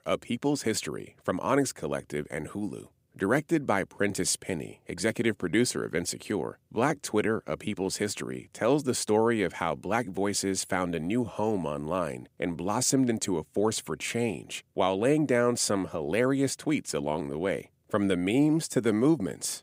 A People's History from Onyx Collective and Hulu, directed by Prentice Penny, executive producer of Insecure. Black Twitter: A People's History tells the story of how black voices found a new home online and blossomed into a force for change, while laying down some hilarious tweets along the way. From the memes to the movements,